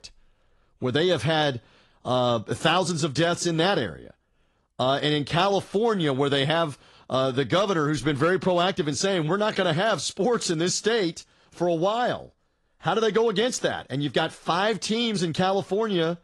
where they have had uh, thousands of deaths in that area? Uh, and in California, where they have uh, the governor who's been very proactive in saying, we're not going to have sports in this state for a while. How do they go against that? And you've got five teams in California